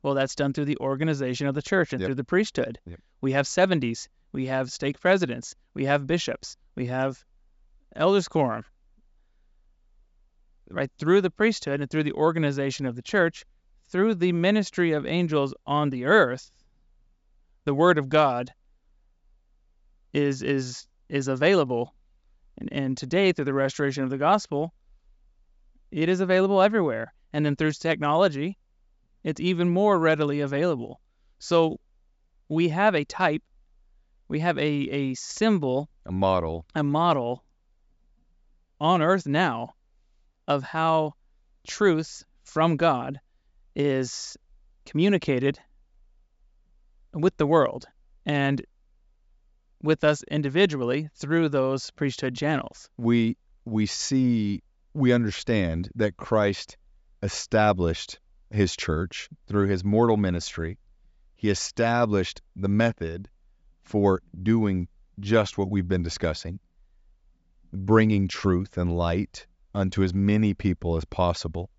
Well, that's done through the organization of the church and yep. through the priesthood. Yep. We have seventies, we have stake presidents, we have bishops, we have elders quorum. Right through the priesthood and through the organization of the church, through the ministry of angels on the earth, the word of God is is is available and, and today through the restoration of the gospel, it is available everywhere and then through technology it's even more readily available so we have a type we have a, a symbol a model a model on earth now of how truth from god is communicated with the world and with us individually through those priesthood channels we we see we understand that christ Established his church through his mortal ministry. He established the method for doing just what we've been discussing, bringing truth and light unto as many people as possible